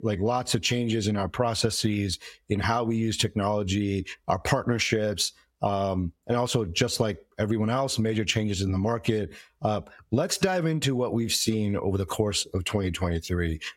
Like lots of changes in our processes, in how we use technology, our partnerships, um, and also just like everyone else, major changes in the market. Uh, let's dive into what we've seen over the course of